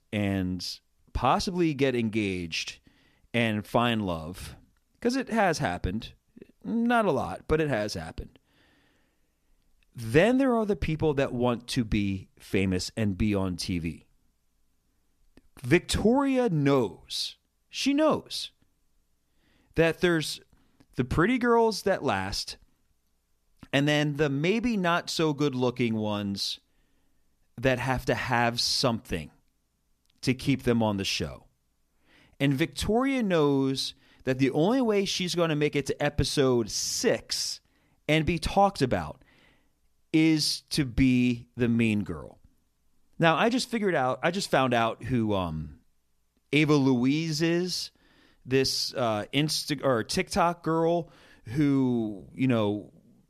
and Possibly get engaged and find love because it has happened. Not a lot, but it has happened. Then there are the people that want to be famous and be on TV. Victoria knows, she knows that there's the pretty girls that last, and then the maybe not so good looking ones that have to have something to keep them on the show and victoria knows that the only way she's going to make it to episode six and be talked about is to be the mean girl now i just figured out i just found out who um ava louise is this uh insta or tiktok girl who you know